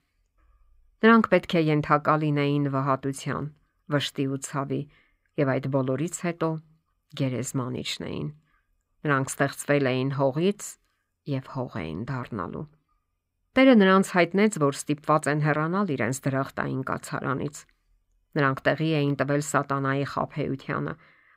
նրանք պետք է ենթակալինային վհատության վշտի ու ցավի եվ այդ բոլորից հետո գերեզմանիչն էին նրանք ստեղծվել էին հողից եւ հող էին դառնալու Տերը նրանց հայտնեց որ ստիպված են հեռանալ իրենց դրախտային կացարանից նրանք տեղի էին տվել սատանայի խաբեությանը